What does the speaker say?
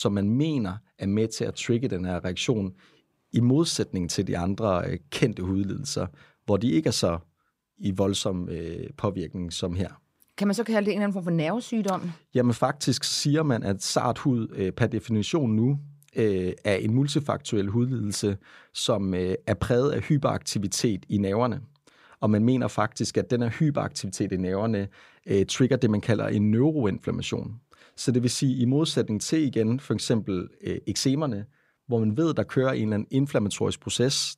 man mener er med til at trigge den her reaktion i modsætning til de andre kendte hudledelser, hvor de ikke er så i voldsom påvirkning som her. Kan man så kalde det en eller anden form for nervesygdom? Jamen faktisk siger man, at sart hud per definition nu er en multifaktuel hudledelse, som er præget af hyperaktivitet i nerverne. Og man mener faktisk, at den her hyperaktivitet i næverne trigger det, man kalder en neuroinflammation. Så det vil sige, i modsætning til igen, for eksempel eksemerne, hvor man ved, der kører en eller anden inflammatorisk proces,